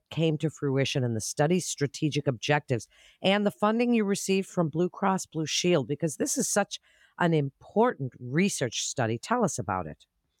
came to fruition and the study's strategic objectives and the funding you received from Blue Cross Blue Shield, because this is such an important research study. Tell us about it.